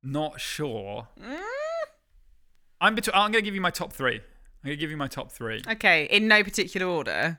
not sure. Mm? I'm, oh, I'm going to give you my top three. I'm going to give you my top three. Okay. In no particular order